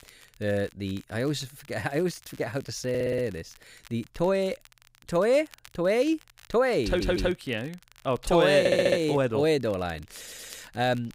uh, the i always forget i always forget how to say this the toy toy toy toy tokyo Oh, Toei Toei line. line. Um,